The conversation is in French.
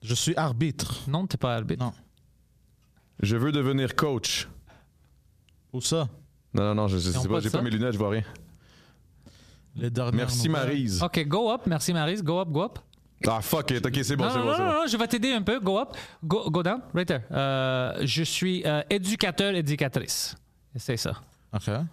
Je suis arbitre. Non, tu n'es pas arbitre. Non. Je veux devenir coach. Où ça? Non, non, non, je ne sais pas. J'ai pas ça? mes lunettes, je vois rien. Les Merci, Marise. Ok, go up. Merci, Marise. Go up, go up. Ah, fuck it. Ok, c'est bon, non, c'est non, bon, non, c'est bon. non, non je vais t'aider un peu. Go up. Go, go down, right there. Euh, je suis euh, éducateur-éducatrice. C'est ça. OK.